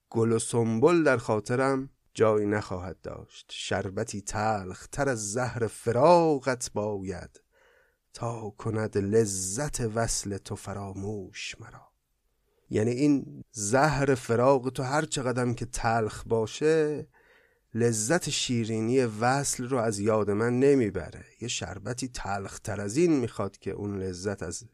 گل و سنبل در خاطرم جایی نخواهد داشت شربتی تلخ تر از زهر فراغت باید تا کند لذت وصل تو فراموش مرا یعنی این زهر فراغ تو هر چقدر که تلخ باشه لذت شیرینی وصل رو از یاد من نمیبره یه شربتی تلخ تر از این میخواد که اون لذت از